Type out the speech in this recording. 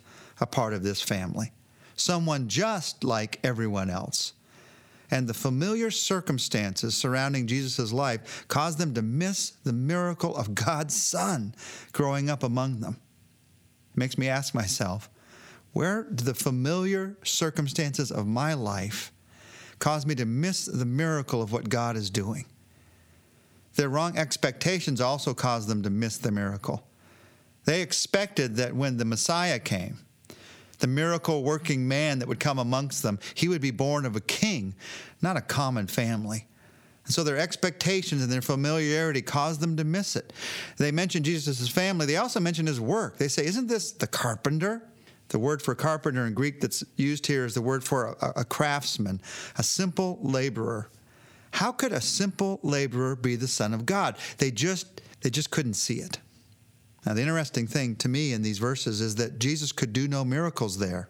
a part of this family. Someone just like everyone else. And the familiar circumstances surrounding Jesus' life caused them to miss the miracle of God's Son growing up among them. Makes me ask myself, where do the familiar circumstances of my life cause me to miss the miracle of what God is doing? Their wrong expectations also caused them to miss the miracle. They expected that when the Messiah came, the miracle-working man that would come amongst them he would be born of a king not a common family and so their expectations and their familiarity caused them to miss it they mentioned jesus' family they also mentioned his work they say isn't this the carpenter the word for carpenter in greek that's used here is the word for a, a craftsman a simple laborer how could a simple laborer be the son of god they just, they just couldn't see it now, the interesting thing to me in these verses is that Jesus could do no miracles there